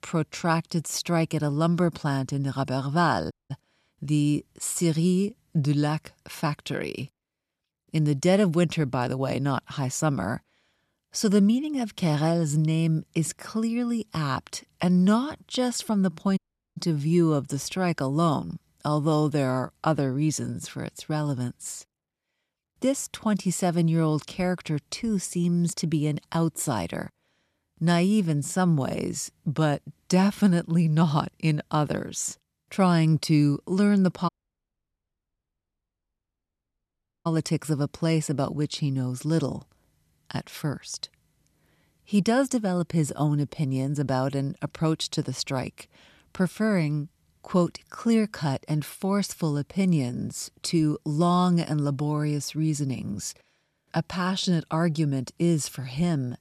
protracted strike at a lumber plant in Raberval, the Syrie du Lac factory. In the dead of winter, by the way, not high summer. So, the meaning of Karel's name is clearly apt, and not just from the point of view of the strike alone, although there are other reasons for its relevance. This 27 year old character, too, seems to be an outsider, naive in some ways, but definitely not in others, trying to learn the politics of a place about which he knows little at first he does develop his own opinions about an approach to the strike preferring quote, "clear-cut and forceful opinions to long and laborious reasonings a passionate argument is for him